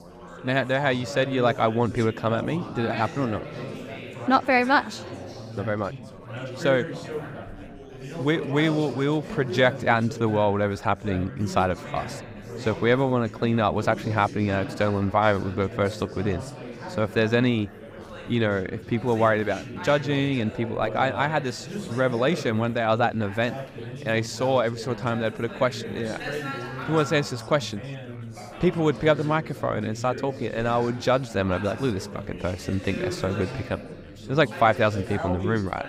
wait. Now, how you said you're like, I want people to come at me. Did it happen or not? Not very much. Not very much. So, we, we will we will project out into the world whatever's happening inside of us. So if we ever want to clean up what's actually happening in our external environment, we've got to first look within. So if there's any, you know, if people are worried about judging and people like I, I had this revelation one day. I was at an event and I saw every single time they'd put a question, you know, who wants to answer this question? People would pick up the microphone and start talking, and I would judge them and I'd be like, look at this fucking person, think they're so good picking up. There's like five thousand people in the room, right?